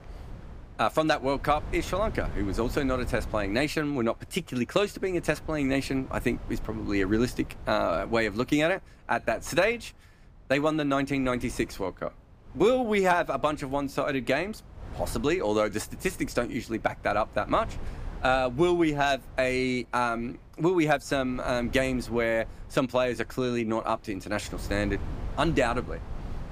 Uh, from that World Cup is Sri Lanka, who was also not a test playing nation. We're not particularly close to being a test playing nation, I think is probably a realistic uh, way of looking at it at that stage. They won the 1996 World Cup. Will we have a bunch of one sided games? Possibly, although the statistics don't usually back that up that much. Uh, will, we have a, um, will we have some um, games where some players are clearly not up to international standard? Undoubtedly.